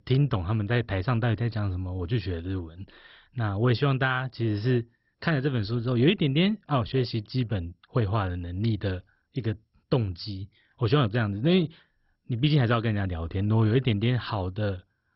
听懂他们在台上到底在讲什么，我就学日文。那我也希望大家其实是看了这本书之后，有一点点哦，学习基本绘画的能力的一个动机。我希望有这样子，因为你毕竟还是要跟人家聊天。如果有一点点好的。